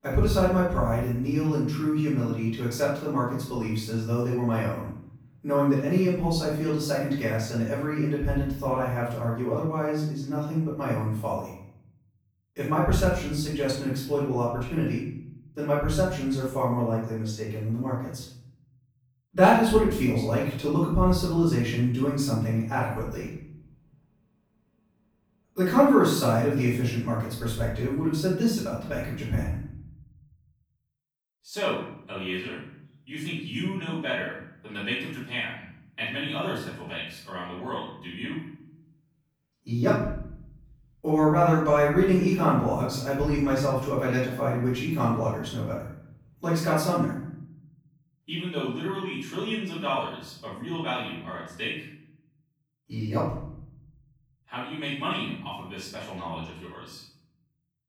I put aside my pride and kneel in true humility to accept the market's beliefs as though they were my own, knowing that any impulse I feel to second guess and every independent thought I have to argue otherwise is nothing but my own folly. If my perceptions suggest an exploitable opportunity, then my perceptions are far more likely mistaken than the markets. That is what it feels like to look upon a civilization doing something adequately. The converse side of the efficient markets perspective would have said this about the Bank of Japan. So, Eliezer, you think you know better than the Bank of Japan and many other central banks around the world, do you? Yep or rather by reading econ blogs i believe myself to have identified which econ bloggers know better like scott sumner even though literally trillions of dollars of real value are at stake yep how do you make money off of this special knowledge of yours